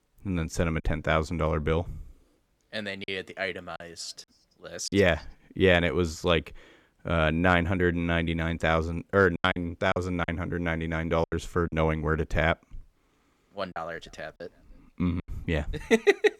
and then sent him a ten thousand dollar bill. And they needed the itemized list. Yeah, yeah, and it was like uh, nine hundred ninety nine thousand or nine thousand nine hundred ninety nine dollars for knowing where to tap. One dollar to tap it. Mm hmm. Yeah.